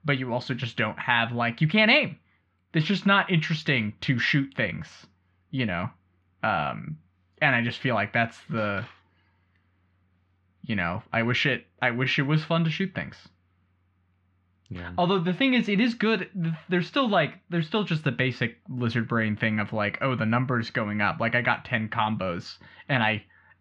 but you also just don't have like you can't aim it's just not interesting to shoot things you know um, and i just feel like that's the you know i wish it i wish it was fun to shoot things yeah. although the thing is it is good there's still like there's still just the basic lizard brain thing of like oh the numbers going up like i got 10 combos and i